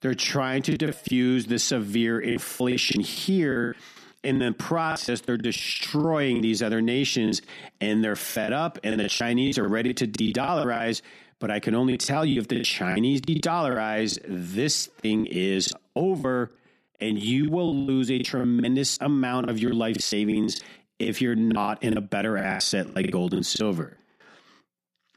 They're trying to defuse the severe inflation here. In the process, they're destroying these other nations, and they're fed up, and the Chinese are ready to de dollarize. But I can only tell you if the Chinese de dollarize, this thing is over and you will lose a tremendous amount of your life savings if you're not in a better asset like gold and silver.